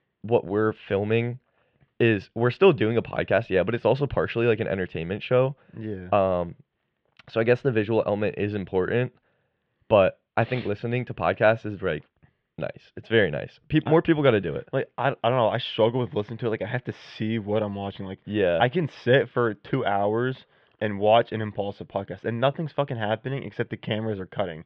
what we're filming is we're still doing a podcast yeah but it's also partially like an entertainment show yeah um so i guess the visual element is important but i think listening to podcasts is like Nice. It's very nice. Pe- more I, people gotta do it. Like I, I don't know. I struggle with listening to it. Like I have to see what I'm watching. Like yeah, I can sit for two hours and watch an impulsive podcast, and nothing's fucking happening except the cameras are cutting.